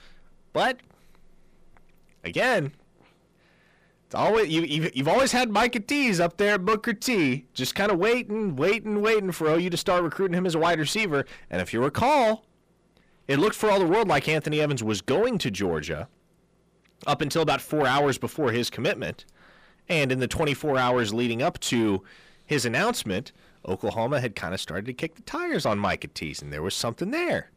But again, it's always, you, you've, you've always had mike ates up there at booker t. just kind of waiting, waiting, waiting for ou to start recruiting him as a wide receiver. and if you recall, it looked for all the world like anthony evans was going to georgia up until about four hours before his commitment. and in the 24 hours leading up to his announcement, oklahoma had kind of started to kick the tires on mike ates and there was something there.